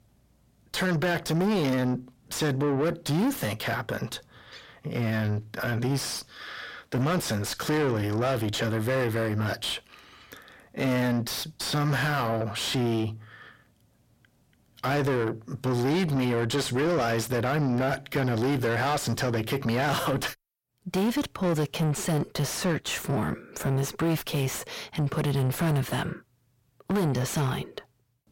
turned back to me and said, Well, what do you think happened? And uh, these, the Munsons, clearly love each other very, very much. And somehow she. Either believe me or just realize that I'm not going to leave their house until they kick me out. David pulled a consent to search form from his briefcase and put it in front of them. Linda signed.